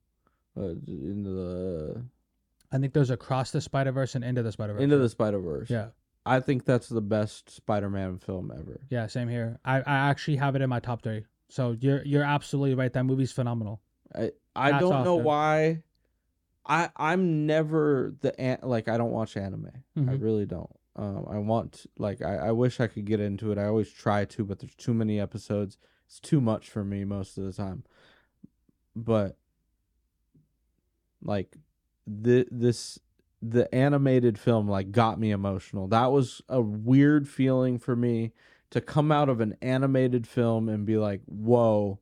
Uh, in the, I think there's across the Spider Verse and into the Spider Verse. Into right? the Spider Verse, yeah. I think that's the best Spider Man film ever. Yeah, same here. I, I actually have it in my top three. So you're you're absolutely right. That movie's phenomenal. I I that's don't know there. why. I I'm never the ant. Like I don't watch anime. Mm-hmm. I really don't. Um, I want like I, I wish I could get into it. I always try to, but there's too many episodes. It's too much for me most of the time. But. Like the this the animated film like got me emotional. That was a weird feeling for me to come out of an animated film and be like, "Whoa,